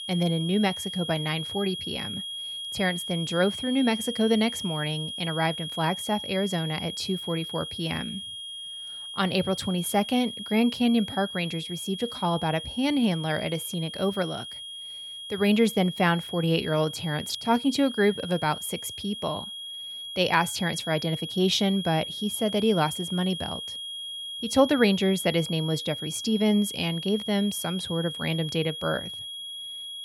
and then in New Mexico by 9:40 p.m. Terrence then drove through New Mexico the next morning and arrived in Flagstaff, Arizona, at 2:44 p.m. On April 22nd, Grand Canyon Park Rangers received a call about a panhandler at a scenic overlook. The Rangers then found 48 year old Terrence talking to a group of about six people. They asked Terrence for identification, but he said that he lost his money belt. He told the Rangers that his name was Jeffrey Stevens and gave them some sort of random date of birth.